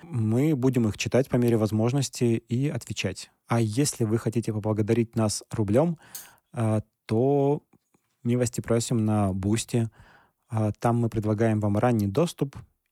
мы будем их читать по мере возможности и отвечать. А если вы хотите поблагодарить нас рублем, то милости просим на бусте. Там мы предлагаем вам ранний доступ